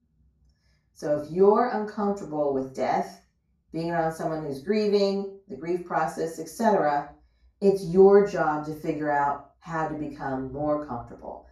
So if you're uncomfortable with death, being around someone who's grieving, the grief process, etc., it's your job to figure out how to become more comfortable,